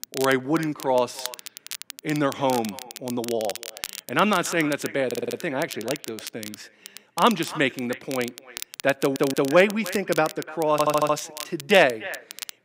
or a wooden cross. In their home on the wall. And I'm not saying that's a bad thing. I actually like those things. I'm just making the point that the way we think about the cross today